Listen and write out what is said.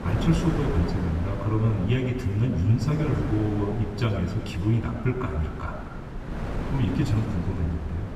안철수 후보의 관점이 아니라 그러면 이야기 듣는 윤석열 후보 입장에서 기분이 나쁠까 아닐까? 한번 이게 저는 궁금했는데요.